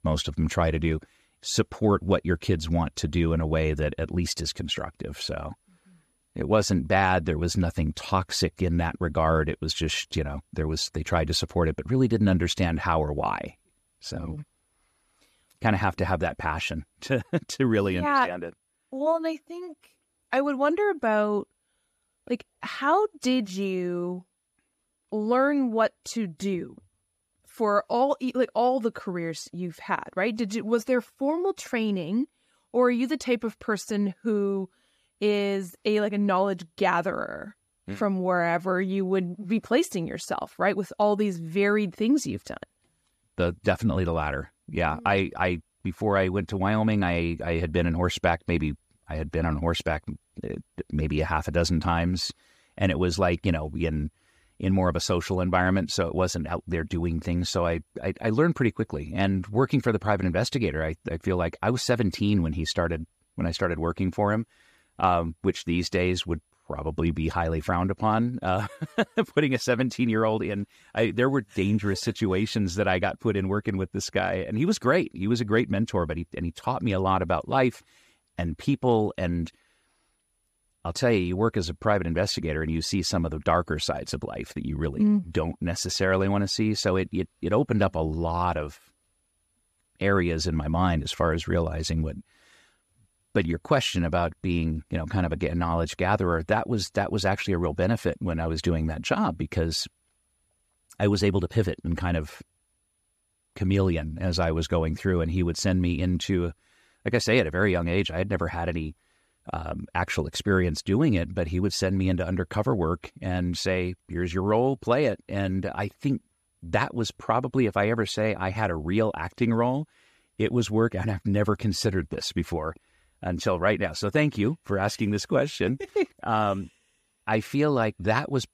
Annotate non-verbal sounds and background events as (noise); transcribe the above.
most of them try to do support what your kids want to do in a way that at least is constructive. So mm-hmm. it wasn't bad. There was nothing toxic in that regard. It was just you know there was they tried to support it, but really didn't understand how or why. So mm-hmm. kind of have to have that passion to to really understand yeah. it. Well, and I think I would wonder about like how did you learn what to do for all like all the careers you've had right did you was there formal training or are you the type of person who is a like a knowledge gatherer mm-hmm. from wherever you would be placing yourself right with all these varied things you've done the definitely the latter yeah mm-hmm. i i before i went to wyoming i, I had been on horseback maybe i had been on horseback maybe a half a dozen times and it was like you know in in more of a social environment, so it wasn't out there doing things. So I I, I learned pretty quickly. And working for the private investigator, I, I feel like I was seventeen when he started when I started working for him, um, which these days would probably be highly frowned upon. Uh (laughs) putting a 17 year old in I there were dangerous situations that I got put in working with this guy. And he was great. He was a great mentor, but he and he taught me a lot about life and people and I'll tell you, you work as a private investigator, and you see some of the darker sides of life that you really mm. don't necessarily want to see. So it, it it opened up a lot of areas in my mind as far as realizing what. But your question about being, you know, kind of a knowledge gatherer, that was that was actually a real benefit when I was doing that job because I was able to pivot and kind of chameleon as I was going through. And he would send me into, like I say, at a very young age, I had never had any. Um, actual experience doing it, but he would send me into undercover work and say, Here's your role, play it. And I think that was probably, if I ever say I had a real acting role, it was work. And I've never considered this before until right now. So thank you for asking this question. Um, I feel like that was